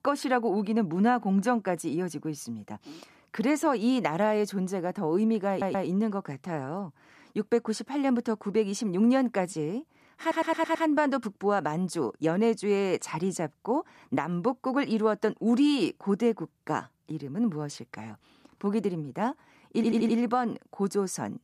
것이라고 우기는 문화공정까지 이어지고 있습니다. 그래서 이 나라의 존재가 더 의미가 있는 것 같아요. 698년부터 926년까지 한반도 북부와 만주, 연해주에 자리 잡고 남북국을 이루었던 우리 고대 국가 이름은 무엇일까요? 보기 드립니다. 1번 고조선,